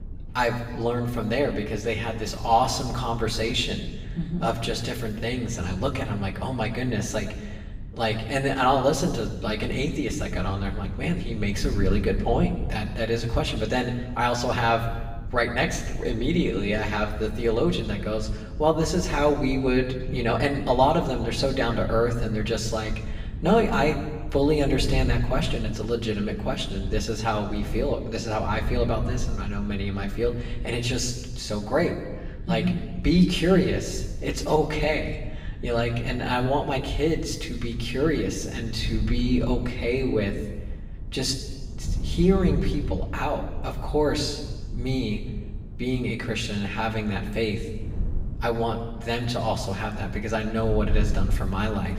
I've learned from there because they had this awesome conversation mm-hmm. of just different things and I look at them like oh my goodness like like and then, and I'll listen to like an atheist that got on there I'm like man he makes a really good point that that is a question but then I also have Right next, immediately, I have the theologian that goes, "Well, this is how we would, you know." And a lot of them, they're so down to earth, and they're just like, "No, I fully understand that question. It's a legitimate question. This is how we feel. This is how I feel about this." And I know many in my field, and it's just so great. Mm-hmm. Like, be curious. It's okay. You like, and I want my kids to be curious and to be okay with just hearing people out. Of course me being a christian and having that faith i want them to also have that because i know what it has done for my